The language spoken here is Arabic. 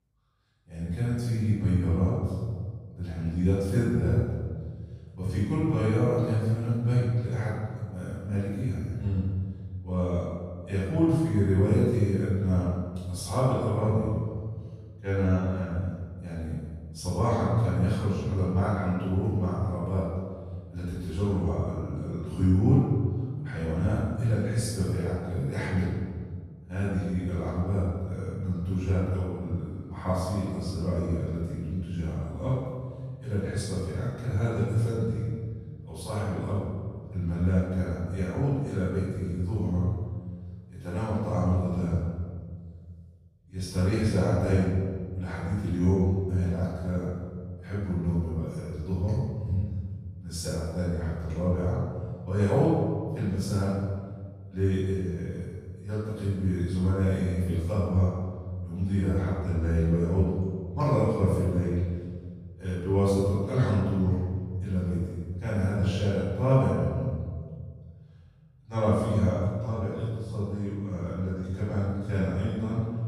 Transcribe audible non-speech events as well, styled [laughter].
يعني كانت فيه بيارات بالحمضيات في الذات وفي كل بياره كان في هناك بيت لأحد مالكيها يعني، م. ويقول في روايته ان اصحاب الاراضي كان يعني صباحا كان يخرج على مع الحنطور مع عربات التي تجرها الخيول والحيوانات إلى الحسبة في عكا يحمل هذه العربات منتوجات أو المحاصيل الزراعية التي تنتجها الأرض إلى الحسبة في عكا هذا الأفندي أو صاحب الأرض الملاك كان يعود إلى بيته ظهرا يتناول طعام الغذاء يستريح ساعتين ولحديت اليوم اهل عكا يحبوا النوم الظهر [applause] من الساعة الثانية حتى الرابعة ويعود في المساء ليلتقي بزملائه في القهوة يمضيها حتى الليل ويعود مرة أخرى في الليل بواسطة الحنطور إلى بيته فكان هذا الشارع طابع منه نرى فيها الطابع الاقتصادي الذي كمان كان أيضا